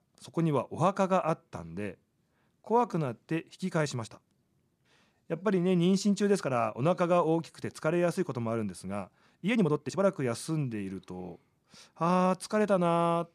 、そこにはお墓があったんで、怖くなって引き返しました。やっぱりね妊娠中ですから、お腹が大きくて疲れやすいこともあるんですが、家に戻ってしばらく休んでいると、ああ、疲れたな